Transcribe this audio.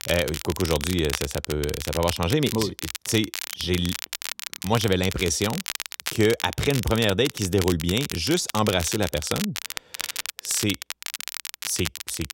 euh, quoi, quoi, quoi, aujourd'hui, ça, ça, peut, ça peut avoir changé. Mais, oh. j'ai, moi, j'avais l'impression qu'après une première date qui se déroule bien, juste embrasser la personne, c'est, c'est, c'est